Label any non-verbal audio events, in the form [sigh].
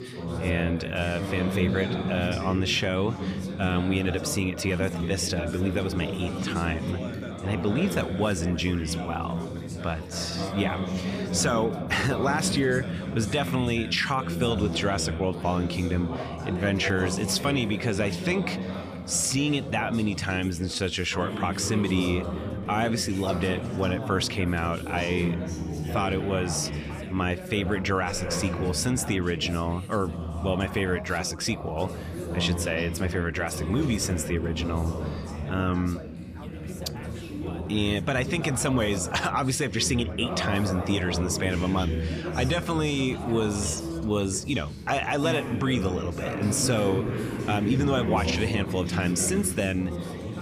and uh, fan favorite uh, on the show. Um, we ended up seeing it together at the Vista. I believe that was my eighth time. And I believe that was in June as well. But yeah. So [laughs] last year was definitely chock filled with Jurassic World Fallen Kingdom adventures. It's funny because I think seeing it that many times in such a short proximity, I obviously loved it when it first came out. I thought it was my favorite Jurassic sequel since the original, or, well, my favorite Jurassic sequel i should say it's my favorite drastic movie since the original um, and, but i think in some ways obviously after seeing it eight times in theaters in the span of a month i definitely was was you know i, I let it breathe a little bit and so um, even though i've watched it a handful of times since then